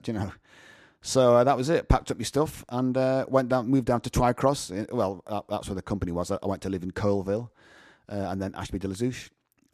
you know." So uh, that was it. Packed up your stuff and uh, went down, moved down to Twycross. Well, that's where the company was. I went to live in Colville uh, and then Ashby de la Zouche uh,